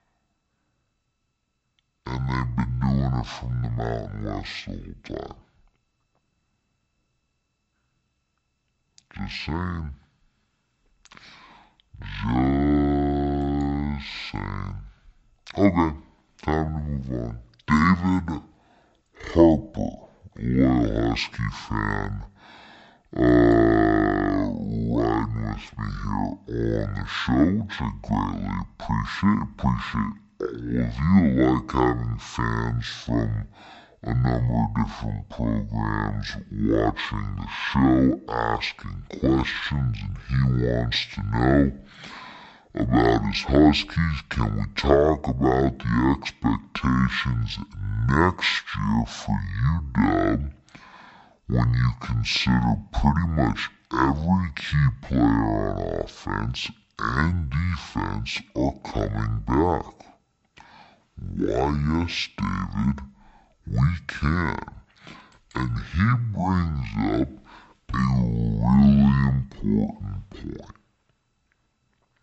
and they've been doing it from the Mountain West the whole time. Just saying. Just saying. Okay, time to move on. David Harper, loyal Husky fan. Uh, riding with me here on the show, which I greatly appreciate. Appreciate all of you. I like having fans from a number of different programs watching the show asking questions. And he wants to know about his Huskies. Can we talk about the expectations next year for UW when you consider pretty much every key player on offense and defense are coming back? Why, yes, David, we can. And he brings up a really important point.